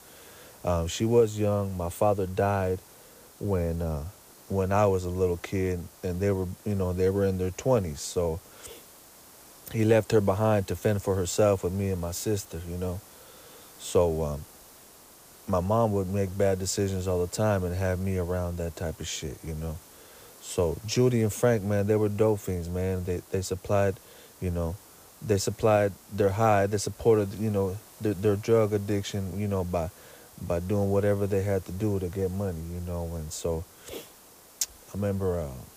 Um, she was young. My father died when uh, when I was a little kid, and they were you know they were in their twenties. So. He left her behind to fend for herself with me and my sister, you know. So, um, my mom would make bad decisions all the time and have me around that type of shit, you know. So, Judy and Frank, man, they were dope fiends, man. They they supplied, you know, they supplied their high. They supported, you know, their, their drug addiction, you know, by by doing whatever they had to do to get money, you know. And so, I remember uh,